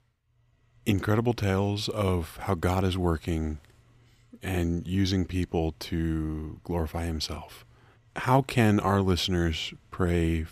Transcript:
Incredible tales of how God is working and using people to glorify Himself. How can our listeners pray